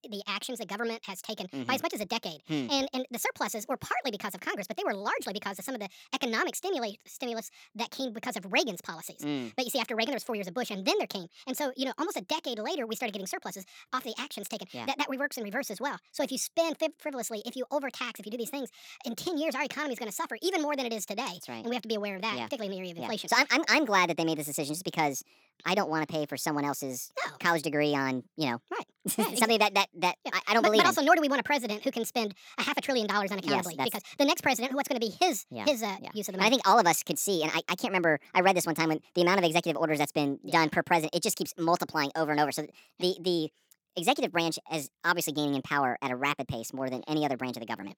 the actions the government has taken mm-hmm. by as much as a decade hmm. and and the surpluses were partly because of Congress but they were largely because of some of the economic stimulate stimulus that came because of Reagan's policies mm. but you see after Reagan there was four years of Bush, and then there came. And so, you know, almost a decade later, we started getting surpluses off the actions taken. Yeah. That that works in reverse as well. So, if you spend fiv- frivolously, if you overtax, if you do these things, in 10 years, our economy is going to suffer even more than it is today. That's right. And we have to be aware of that, yeah. particularly in the area of inflation. Yeah. So, I'm, I'm, I'm glad that they made this decision just because I don't want to pay for someone else's no. college degree on, you know. Right. yeah, exactly. Something that that that yeah. I, I don't but, believe. But in. also, nor do we want a president who can spend a half a trillion dollars unaccountably. Yes, because the next president, who what's going to be his yeah. his uh, yeah. use of the money? And I think all of us could see. And I I can't remember. I read this one time when the amount of executive orders that's been yeah. done per president, it just keeps multiplying over and over. So the, yeah. the the executive branch is obviously gaining in power at a rapid pace, more than any other branch of the government.